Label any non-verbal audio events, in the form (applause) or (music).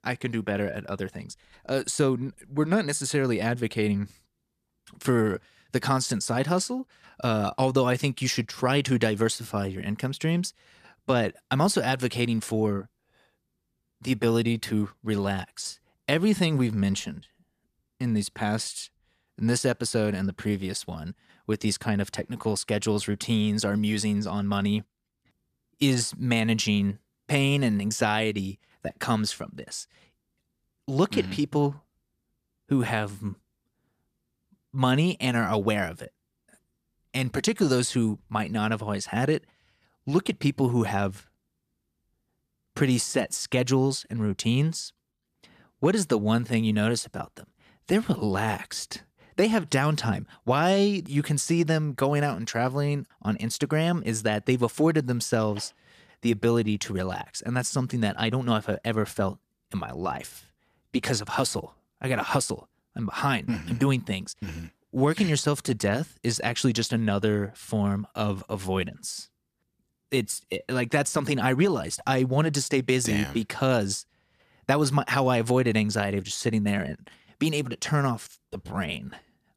i can do better at other things uh, so n- we're not necessarily advocating for the constant side hustle uh, although i think you should try to diversify your income streams but i'm also advocating for the ability to relax everything we've mentioned in these past in this episode and the previous one with these kind of technical schedules routines our musings on money is managing Pain and anxiety that comes from this. Look mm-hmm. at people who have money and are aware of it. And particularly those who might not have always had it. Look at people who have pretty set schedules and routines. What is the one thing you notice about them? They're relaxed, they have downtime. Why you can see them going out and traveling on Instagram is that they've afforded themselves. (laughs) The ability to relax. And that's something that I don't know if I've ever felt in my life because of hustle. I got to hustle. I'm behind. Mm-hmm. I'm doing things. Mm-hmm. Working yourself to death is actually just another form of avoidance. It's it, like that's something I realized. I wanted to stay busy Damn. because that was my, how I avoided anxiety of just sitting there and being able to turn off the brain